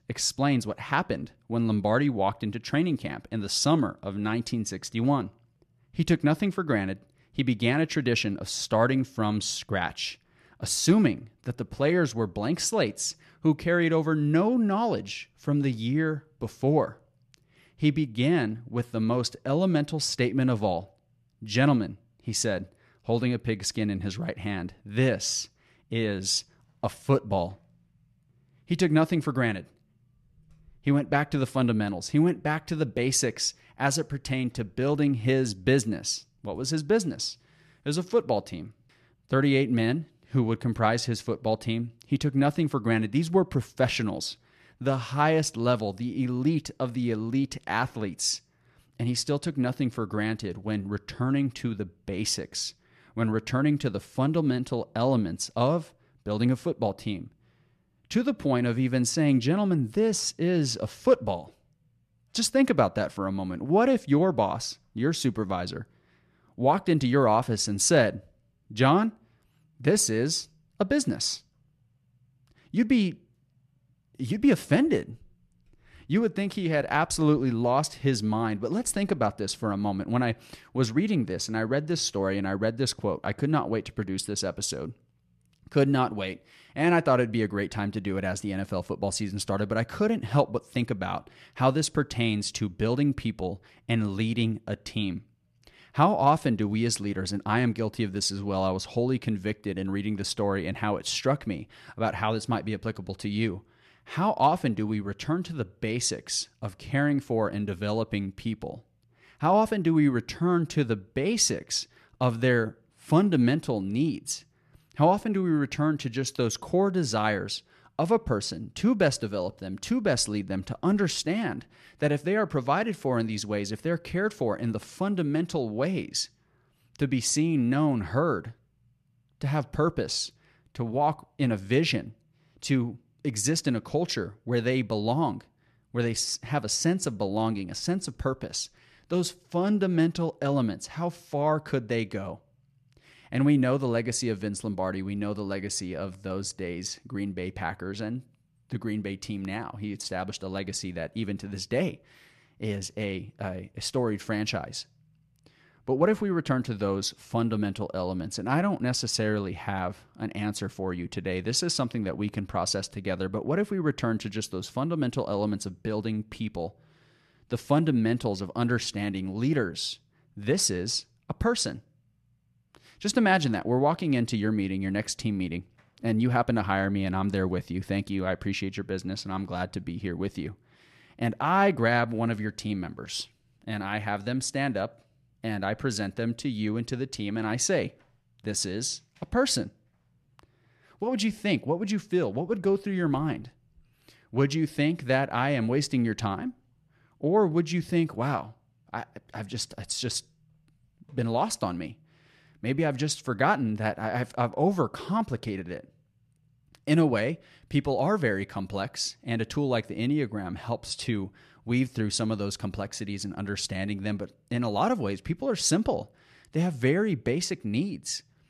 explains what happened when Lombardi walked into training camp in the summer of 1961. He took nothing for granted. He began a tradition of starting from scratch, assuming that the players were blank slates who carried over no knowledge from the year before. He began with the most elemental statement of all Gentlemen, he said, holding a pigskin in his right hand, this is a football. He took nothing for granted. He went back to the fundamentals, he went back to the basics as it pertained to building his business. What was his business? It was a football team. 38 men who would comprise his football team. He took nothing for granted. These were professionals, the highest level, the elite of the elite athletes. And he still took nothing for granted when returning to the basics, when returning to the fundamental elements of building a football team, to the point of even saying, Gentlemen, this is a football. Just think about that for a moment. What if your boss, your supervisor, walked into your office and said "John this is a business" you'd be you'd be offended you would think he had absolutely lost his mind but let's think about this for a moment when i was reading this and i read this story and i read this quote i could not wait to produce this episode could not wait and i thought it'd be a great time to do it as the nfl football season started but i couldn't help but think about how this pertains to building people and leading a team how often do we as leaders, and I am guilty of this as well, I was wholly convicted in reading the story and how it struck me about how this might be applicable to you? How often do we return to the basics of caring for and developing people? How often do we return to the basics of their fundamental needs? How often do we return to just those core desires? Of a person to best develop them, to best lead them, to understand that if they are provided for in these ways, if they're cared for in the fundamental ways to be seen, known, heard, to have purpose, to walk in a vision, to exist in a culture where they belong, where they have a sense of belonging, a sense of purpose, those fundamental elements, how far could they go? And we know the legacy of Vince Lombardi. We know the legacy of those days, Green Bay Packers, and the Green Bay team now. He established a legacy that, even to this day, is a, a, a storied franchise. But what if we return to those fundamental elements? And I don't necessarily have an answer for you today. This is something that we can process together. But what if we return to just those fundamental elements of building people, the fundamentals of understanding leaders? This is a person just imagine that we're walking into your meeting your next team meeting and you happen to hire me and i'm there with you thank you i appreciate your business and i'm glad to be here with you and i grab one of your team members and i have them stand up and i present them to you and to the team and i say this is a person what would you think what would you feel what would go through your mind would you think that i am wasting your time or would you think wow I, i've just it's just been lost on me Maybe I've just forgotten that I've, I've overcomplicated it. In a way, people are very complex, and a tool like the Enneagram helps to weave through some of those complexities and understanding them. But in a lot of ways, people are simple. They have very basic needs,